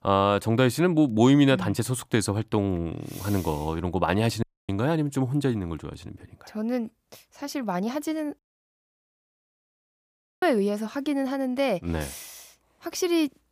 정다희 씨는 뭐 모임이나 음. 단체 소속돼서 활동하는 거 이런 거 많이 하시는 편인가요? 아니면 좀 혼자 있는 걸 좋아하시는 편인가요? 저는 사실 많이 하지는 필요에 의해서 하기는 하는데 네. 확실히